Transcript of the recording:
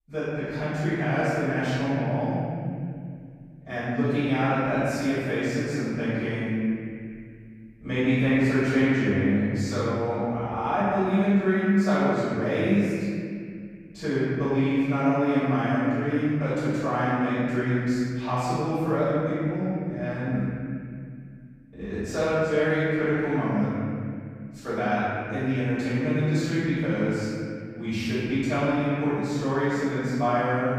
that the country has, the National Mall, and looking out at that sea of faces and thinking, maybe things are changing. So I believe in dreams. I was raised to believe not only in my own dream, but to try and make dreams possible for other people. And it's a very critical moment for that. In the entertainment industry, because we should be telling important stories that inspire